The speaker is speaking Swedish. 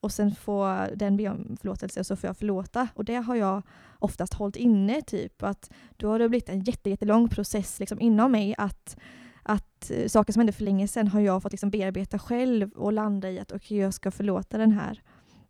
Och sen får den be om förlåtelse och så får jag förlåta. och det har jag oftast hållt inne. Typ, att då har det blivit en jättelång process liksom inom mig att, att saker som hände för länge sen har jag fått liksom bearbeta själv och landa i att okay, jag ska förlåta den här.